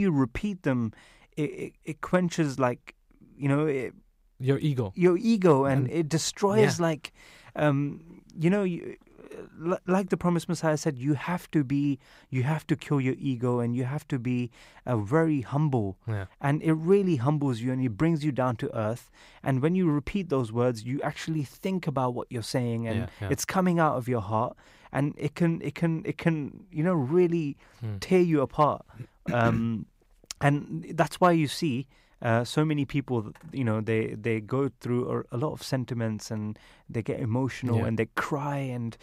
repeat them, it, it, it quenches, like, you know, it, your ego. Your ego, and, and it destroys, yeah. like, um, you know. You, L- like the promised Messiah said, you have to be, you have to kill your ego, and you have to be a uh, very humble. Yeah. And it really humbles you, and it brings you down to earth. And when you repeat those words, you actually think about what you're saying, and yeah, yeah. it's coming out of your heart. And it can, it can, it can, you know, really mm. tear you apart. Um, and that's why you see. Uh, so many people, you know, they, they go through a lot of sentiments and they get emotional yeah. and they cry. And